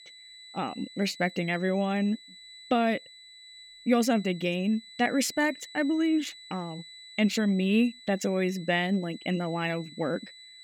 um, respecting everyone. But you also have to gain that respect, I believe. Um, and for me, that's always been like in the line of work,